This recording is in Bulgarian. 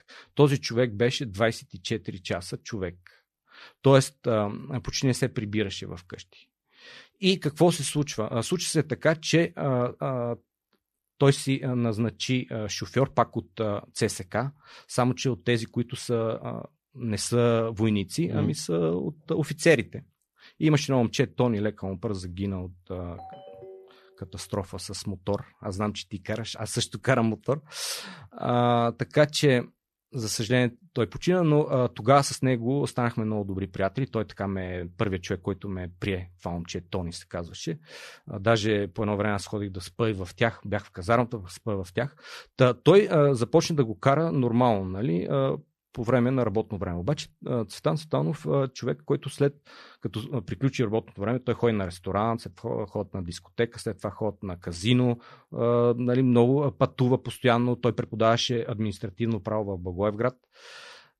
Този човек беше 24 часа човек. Тоест, почти не се прибираше в къщи. И какво се случва? Случва се така, че а, а, той си назначи шофьор, пак от а, ЦСК, само че от тези, които са, а, не са войници, м-м-м. ами са от а, офицерите. И имаше едно момче, Тони, лека му първа, загина от. А, Катастрофа с мотор. Аз знам, че ти караш. Аз също карам мотор. А, така че, за съжаление, той почина, но а, тогава с него останахме много добри приятели. Той така ме е първият човек, който ме прие. Това момче, е Тони се казваше. А, даже по едно време аз ходих да спай в тях. Бях в казармата, спя в тях. Та, той започна да го кара нормално, нали? по време на работно време. Обаче Цветан Станов, човек, който след като приключи работното време, той ходи на ресторант, след ход на дискотека, след това ход на казино, нали, много пътува постоянно. Той преподаваше административно право в Благоевград.